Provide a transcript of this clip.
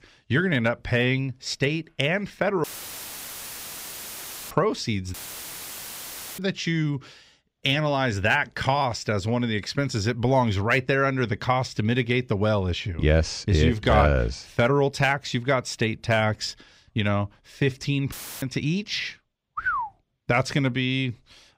you're going to end up paying state and federal proceeds sure that you analyze that cost as one of the expenses it belongs right there under the cost to mitigate the well issue yes yes you've does. got federal tax you've got state tax you know, fifteen percent to each. That's gonna be